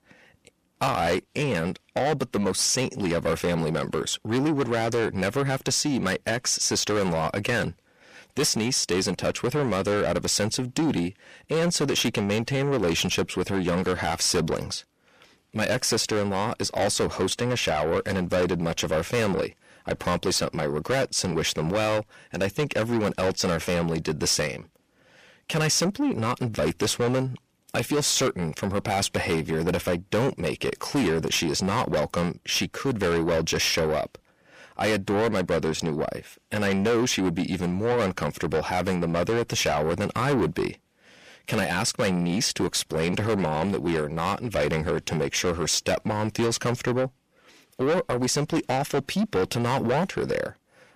I and all but the most saintly of our family members really would rather never have to see my ex sister in law again. This niece stays in touch with her mother out of a sense of duty and so that she can maintain relationships with her younger half siblings. My ex sister in law is also hosting a shower and invited much of our family. I promptly sent my regrets and wished them well, and I think everyone else in our family did the same. Can I simply not invite this woman? I feel certain from her past behavior that if I don't make it clear that she is not welcome, she could very well just show up. I adore my brother's new wife, and I know she would be even more uncomfortable having the mother at the shower than I would be. Can I ask my niece to explain to her mom that we are not inviting her to make sure her stepmom feels comfortable? Or are we simply awful people to not want her there?